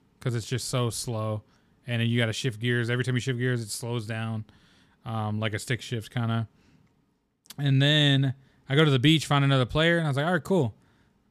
cuz it's just so slow. And you got to shift gears. Every time you shift gears, it slows down. Um like a stick shift kind of. And then I go to the beach, find another player, and I was like, "Alright, cool.